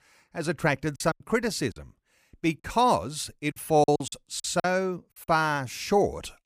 has attracted some criticism because it falls so far short